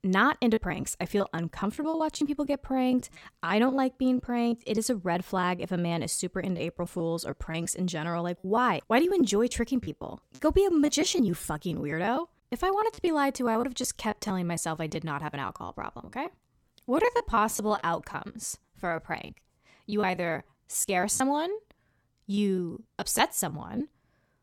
Not into pranks. I feel uncomfortable watching people get pranked. I don't like being pranked. It is a red flag if a man is super into April Fools or pranks in general. Like, why? Why do you enjoy tricking people? Go be a magician, you fucking weirdo. If I wanted to be lied to, I would have just kept telling myself I did not have an alcohol problem, okay? What are the possible outcomes for a prank? You either scare someone, you upset someone,